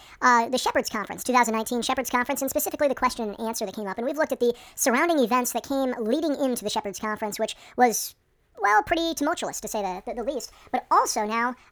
uh, the Shepherds Conference, 2019 Shepherds Conference, and specifically the question and answer that came up. And we've looked at the surrounding events that came leading into the Shepherds Conference, which was, well, pretty tumultuous to say the, the, the least. But also now,